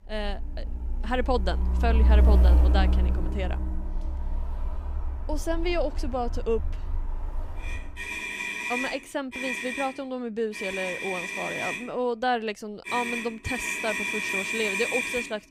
Eh, här är podden! Följ här är podden och där kan ni kommentera. Och sen vill jag också bara ta upp Ja, men exempelvis, vi pratade om de är busiga eller oansvariga och där liksom, ja men de testar på förstaårselever Det är också en slags,